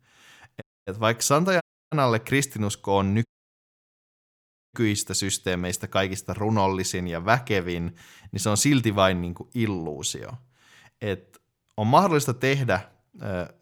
Et vaikka Santajanalle kristinusko on nykyistä systeemeistä kaikista runollisin ja väkevin, niin se on silti vain niin illuusio. Et on mahdollista tehdä äh,